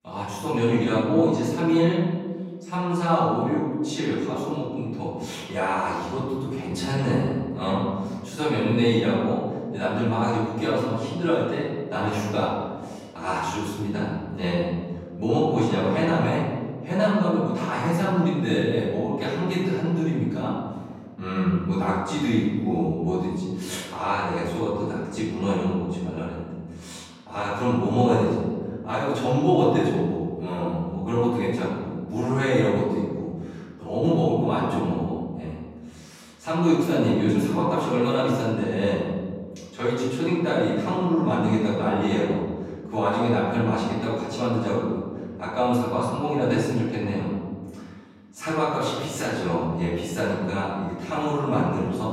아 추석 연휴 일하고 이제 3일 3, 4, 5, 6, 7, 화수목금토. 야 이것도 또 괜찮네. 어? 추석 연휴 내일 일하고, 남들 막 이제 복귀하면서 막 힘들어 할때 나는 휴가. 아주 좋습니다. 예. 네. 뭐 먹고 오시냐고? 해남에? 해남 가면 뭐다 해산물인데 먹을 게한 개, 한 둘입니까? 음, 뭐 낙지도 있고, 뭐도 있지. 아, 내 엑소가 또 낙지 문어 이런 거 먹지 말라 그랬는데. 아, 그럼 뭐 먹어야 되지? 아유 전복 어때 전복 어뭐 그런 것도 괜찮고 물회 이런 것도 있고 너무 먹을 거 많죠 뭐예 삼구육사 님 요즘 사과 값이 얼마나 비싼데 저희 집 초딩딸이 탕후루를 만들겠다고 난리예요 그 와중에 남편은 맛있겠다고 같이 만들자 그러고 아까운 사과 성공이라도 했으면 좋겠네요 사과 값이 비싸죠 예 비싸니까 이게 탕후루를 만들어서